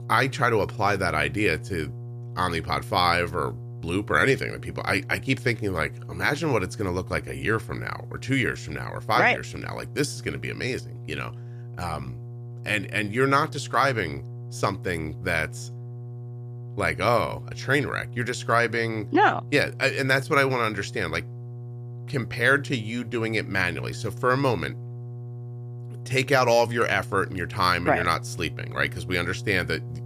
I try to apply that idea to Omnipod Five or Bloop or anything that like people. I I keep thinking like, imagine what it's going to look like a year from now, or two years from now, or five right. years from now. Like this is going to be amazing, you know. Um, and and you're not describing something that's. Like oh a train wreck you're describing no yeah and that's what I want to understand like compared to you doing it manually so for a moment take out all of your effort and your time and right. you're not sleeping right because we understand that